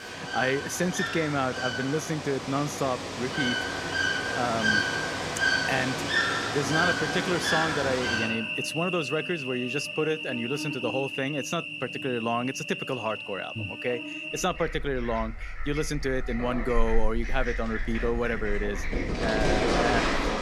i since it came out, I've been listening to it nonstop repeat um and there's not a particular song that I, you know, it's one of those records where you just put it and you listen to the whole thing. It's not particularly long. It's a typical hardcore album. Mm-hmm. Okay, it's not particularly long. You listen to it in one go, or you have it on repeat, or whatever it is. Uh, uh,